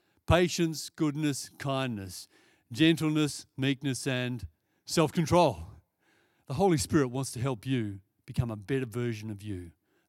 patience, goodness, kindness, gentleness, meekness, and Self control. The Holy Spirit wants to help you become a better version of you,